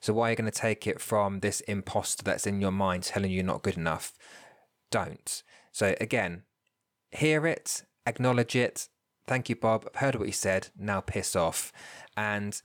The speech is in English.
So why are you going to take it from this imposter that's in your mind telling you you're not good enough? Don't. So again, hear it, acknowledge it. Thank you, Bob. I've heard what you said. Now piss off. And